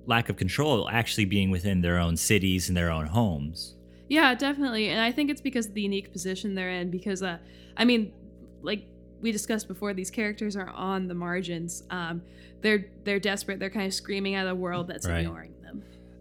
Lack of control, actually being within their own cities and their own homes. Yeah, definitely. And I think it's because of the unique position they're in because uh, I mean, like we discussed before, these characters are on the margins. Um, they're they're desperate. they're kind of screaming at a world that's right. ignoring them.